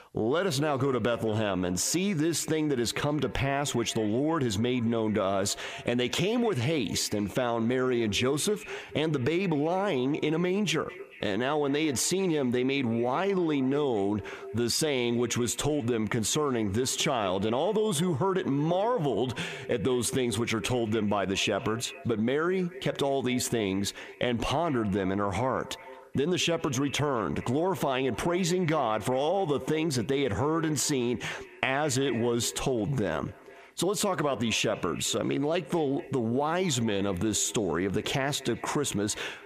Let us now go to Bethlehem and see this thing that has come to pass, which the Lord has made known to us. And they came with haste and found Mary and Joseph and the babe lying in a manger. And now, when they had seen him, they made widely known. The saying which was told them concerning this child, and all those who heard it marveled at those things which are told them by the shepherds. But Mary kept all these things and pondered them in her heart. Then the shepherds returned, glorifying and praising God for all the things that they had heard and seen as it was told them. So let's talk about these shepherds. I mean, like the the wise men of this story, of the cast of Christmas,